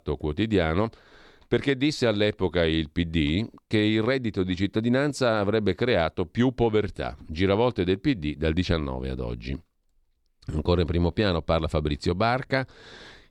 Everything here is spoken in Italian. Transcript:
quotidiano. Perché disse all'epoca il PD che il reddito di cittadinanza avrebbe creato più povertà, giravolte del PD dal 19 ad oggi. Ancora in primo piano parla Fabrizio Barca,